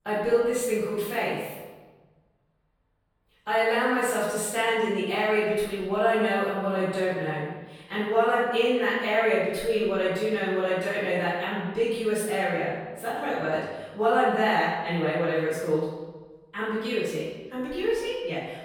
I build this thing called faith. I allow myself to stand in the area between what I know and what I don't know. And while I'm in that area between what I do know and what I don't know, that ambiguous area, is that the right word? While I'm there, anyway, whatever it's called, ambiguity. Ambiguity? Yeah.